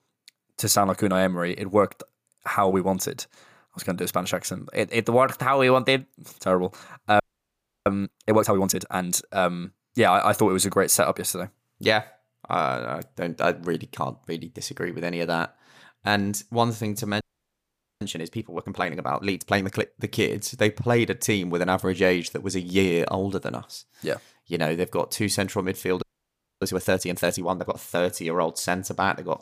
to sound like unai emery it worked how we wanted i was going to do a spanish accent it, it worked how we wanted it's terrible um, it worked how we wanted and um, yeah I, I thought it was a great setup yesterday yeah uh, I don't. i really can't really disagree with any of that and one thing to mention is people were complaining about Leeds playing the, cl- the kids. They played a team with an average age that was a year older than us. Yeah. You know, they've got two central midfielders who are 30 and 31. They've got a 30 year old centre back. They've got